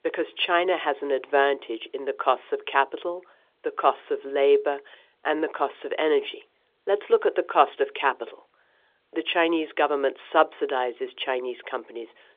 because China has an advantage in the costs of capital, the costs of labor, and the costs of energy. Let's look at the cost of capital. The Chinese government subsidizes Chinese companies